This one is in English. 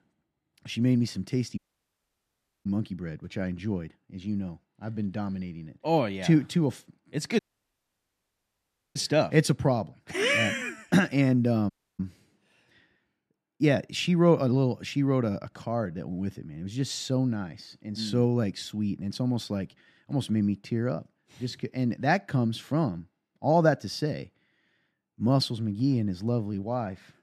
she made me some tasty monkey bread, which I enjoyed, as you know. I've been dominating it. Oh, yeah. To, to a, it's good stuff. It's a problem. and And. Um, yeah, she wrote a little. She wrote a, a card that went with it, man. It was just so nice and mm. so like sweet, and it's almost like almost made me tear up. Just and that comes from all that to say, Muscles McGee and his lovely wife,